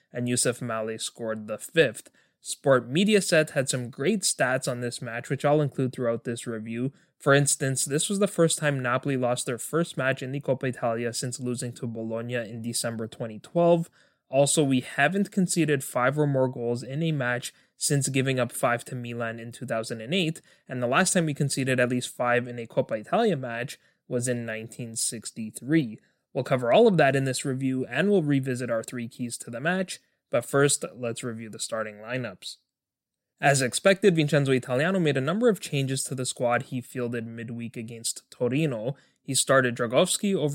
and Youssef Mali scored the fifth. Sport Mediaset had some great stats on this match, which I'll include throughout this review. For instance, this was the first time Napoli lost their first match in the Coppa Italia since losing to Bologna in December 2012. Also, we haven't conceded 5 or more goals in a match since giving up 5 to Milan in 2008, and the last time we conceded at least 5 in a Coppa Italia match was in 1963. We'll cover all of that in this review, and we'll revisit our 3 keys to the match. But first, let's review the starting lineups. As expected, Vincenzo Italiano made a number of changes to the squad he fielded midweek against Torino. He started Dragovski